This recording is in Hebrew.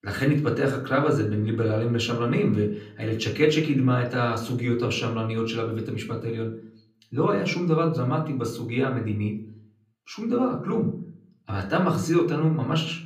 לכן התפתח הקרב הזה בין ליברלים לשמרנים, והילד שקד שקידמה את הסוגיות השמרניות שלה בבית המשפט העליון, לא היה שום דבר דרמטי בסוגיה המדינית, שום דבר, כלום. אבל אתה מחזיר אותנו, ממש,